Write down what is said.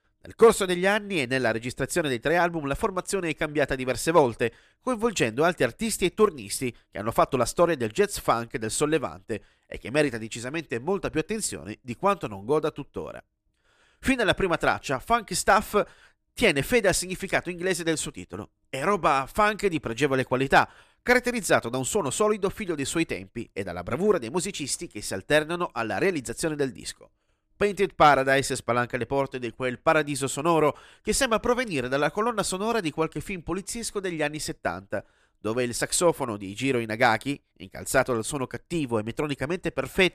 Nel corso degli anni e nella registrazione dei tre album, la formazione è cambiata diverse volte, coinvolgendo altri artisti e turnisti che hanno fatto la storia del jazz-funk del sollevante e che merita decisamente molta più attenzione di quanto non goda tuttora. Fin dalla prima traccia, Funk staff tiene fede al significato inglese del suo titolo. È roba funk di pregevole qualità, caratterizzato da un suono solido figlio dei suoi tempi e dalla bravura dei musicisti che si alternano alla realizzazione del disco. Painted Paradise spalanca le porte di quel paradiso sonoro che sembra provenire dalla colonna sonora di qualche film poliziesco degli anni 70, dove il saxofono di Jiro Inagaki, incalzato dal suono cattivo e metronicamente